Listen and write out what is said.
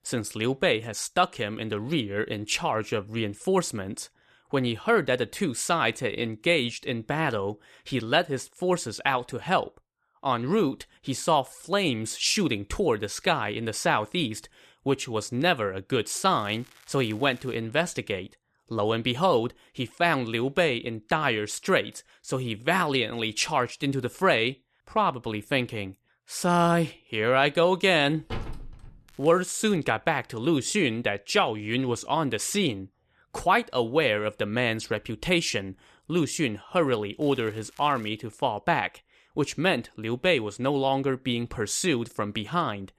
since Liu Bei had stuck him in the rear in charge of reinforcements. When he heard that the two sides had engaged in battle, he led his forces out to help. En route, he saw flames shooting toward the sky in the southeast, which was never a good sign. So he went to investigate. Lo and behold, he found Liu Bei in dire straits. So he valiantly charged into the fray, probably thinking, "Sigh, here I go again." Word soon got back to Lu Xun that Zhao Yun was on the scene. Quite aware of the man's reputation, Lu Xun hurriedly ordered his army to fall back, which meant Liu Bei was no longer being pursued from behind,